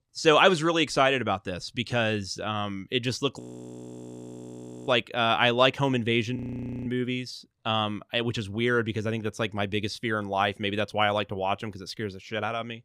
so I was really excited about this because um, it just looked like uh, I like home invasion movies um, I, which is weird because I think that's like my biggest fear in life maybe that's why I like to watch them because it scares the shit out of me